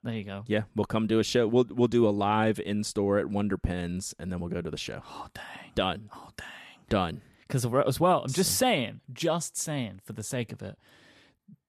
There you go. Yeah, we'll come do a show. We'll we'll do a live in store at Wonder Pens, and then we'll go to the show. Oh dang, done. Oh dang, done. Because as well. I'm just saying, just saying, for the sake of it,